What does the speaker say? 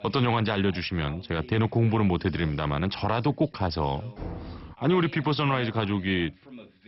어떤 영화인지 알려주시면 제가 대놓고 공부는못 해드립니다만 저라도 꼭 가서. 아니, 우리 피퍼 선라이즈 가족이